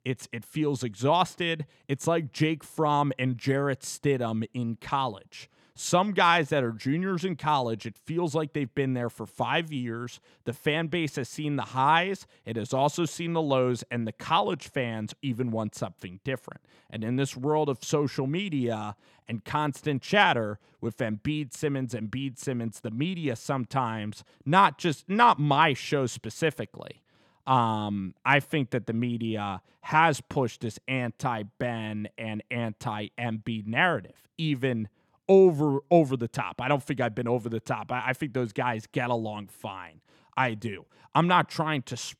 it's it feels exhausted it's like jake fromm and jarrett stidham in college some guys that are juniors in college, it feels like they've been there for five years. The fan base has seen the highs, it has also seen the lows, and the college fans even want something different. And in this world of social media and constant chatter with Embiid Simmons and Simmons, the media sometimes, not just not my show specifically. Um, I think that the media has pushed this anti-Ben and anti-MB narrative, even over, over the top. I don't think I've been over the top. I, I think those guys get along fine. I do. I'm not trying to